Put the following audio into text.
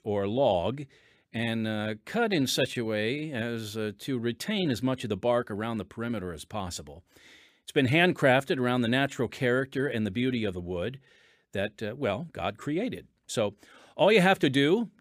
or log and uh, cut in such a way as uh, to retain as much of the bark around the perimeter as possible. It's been handcrafted around the natural character and the beauty of the wood that, uh, well, God created. So, all you have to do